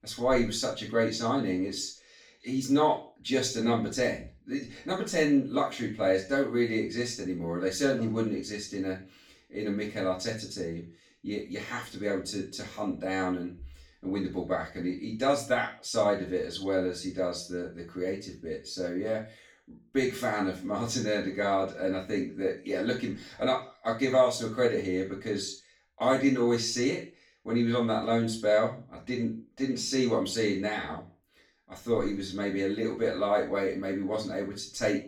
why he was such a great signing. It's he's not just a number 10 the number 10 luxury players don't really exist anymore they certainly wouldn't exist in a in a mikel arteta team you, you have to be able to, to hunt down and, and win the ball back and he, he does that side of it as well as he does the, the creative bit so yeah big fan of martin Erdegaard. and i think that yeah look him and I, I give arsenal credit here because i didn't always see it when he was on that loan spell i didn't didn't see what i'm seeing now I thought he was maybe a little bit lightweight and maybe wasn't able to take